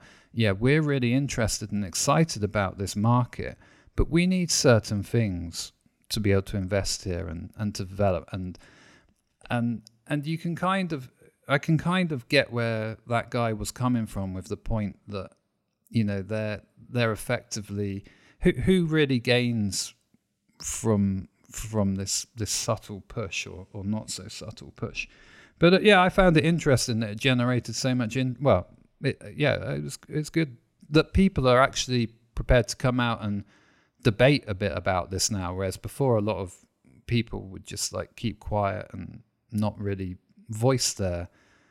yeah, we're really interested and excited about this market. But we need certain things to be able to invest here and to develop and and and you can kind of i can kind of get where that guy was coming from with the point that you know they're, they're effectively who who really gains from from this, this subtle push or, or not so subtle push but uh, yeah, I found it interesting that it generated so much in well it, yeah it was, it's good that people are actually prepared to come out and Debate a bit about this now, whereas before a lot of people would just like keep quiet and not really voice their,